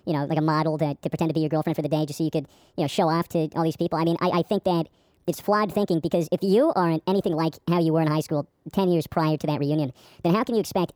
you know, like a model to, to pretend to be your girlfriend for the day just so you could, you know, show off to all these people. I mean, I, I think that it's flawed thinking because if you aren't anything like how you were in high school 10 years prior to that reunion... Then how can you expect